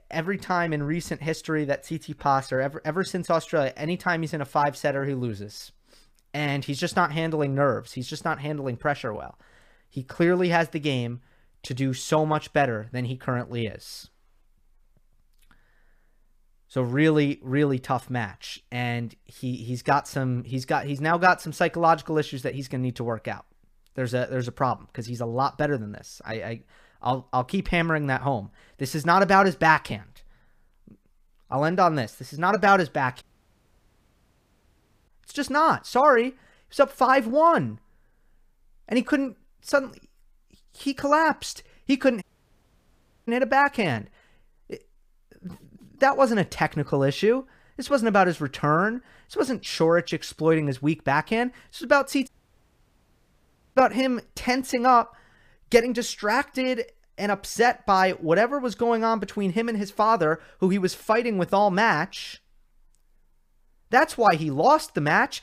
every time in recent history that CT Pasta ever ever since Australia, anytime he's in a five setter, he loses. And he's just not handling nerves. He's just not handling pressure well. He clearly has the game to do so much better than he currently is. So really, really tough match. And he he's got some. He's got he's now got some psychological issues that he's going to need to work out. There's a there's a problem because he's a lot better than this. I, I I'll I'll keep hammering that home. This is not about his backhand. I'll end on this. This is not about his backhand. It's just not. Sorry. He's up 5-1. And he couldn't suddenly... He collapsed. He couldn't couldn't hit a backhand. It, that wasn't a technical issue. This wasn't about his return. This wasn't Shorich exploiting his weak backhand. This was about about him tensing up, getting distracted and upset by whatever was going on between him and his father, who he was fighting with all match... That's why he lost the match.